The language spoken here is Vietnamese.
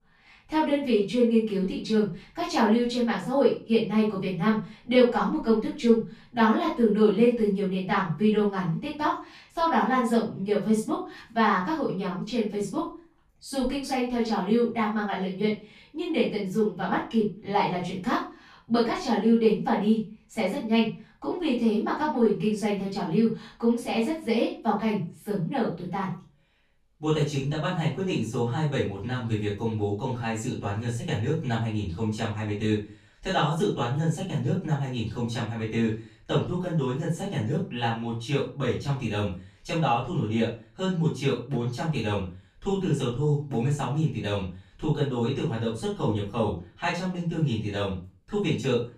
Theo đơn vị chuyên nghiên cứu thị trường, các trào lưu trên mạng xã hội hiện nay của Việt Nam đều có một công thức chung, đó là từ nổi lên từ nhiều nền tảng video ngắn TikTok, sau đó lan rộng nhờ Facebook và các hội nhóm trên Facebook. Dù kinh doanh theo trào lưu đang mang lại lợi nhuận, nhưng để tận dụng và bắt kịp lại là chuyện khác. Bởi các trào lưu đến và đi, sẽ rất nhanh. Cũng vì thế mà các mô hình kinh doanh theo trào lưu cũng sẽ rất dễ vào cảnh sớm nở tối tàn. Bộ Tài chính đã ban hành quyết định số 2715 về việc công bố công khai dự toán ngân sách nhà nước năm 2024. Theo đó, dự toán ngân sách nhà nước năm 2024, tổng thu cân đối ngân sách nhà nước là 1 triệu 700 tỷ đồng, trong đó thu nội địa hơn 1 triệu 400 tỷ đồng, thu từ dầu thu 46.000 tỷ đồng, thu cân đối từ hoạt động xuất khẩu nhập khẩu 204.000 tỷ đồng, thu viện trợ 6.000